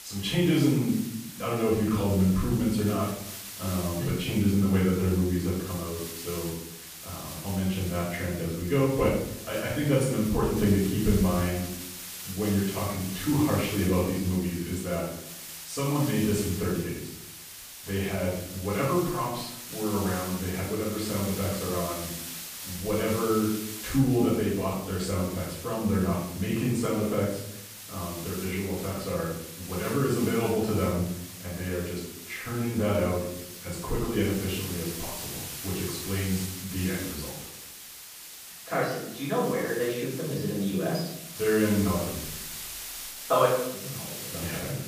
some changes in I don't know if you'd call them improvements or not um, but changes in the way that their movies have come out so um, I'll mention that trend as we go but I, I think that's an important thing to keep in mind when you're talking too harshly about these movies is that someone made this in 30 days they had whatever props were around they had whatever sound effects are on, Whatever tool that they bought their sound effects from, they're not making sound effects um their visual effects are whatever is available to them, and they are just churning that out as quickly and efficiently as possible, which explains the end result Carson, do you know where they shoot them? Is it in the u s They're in Hollywood oh it is in Hollywood okay. yeah.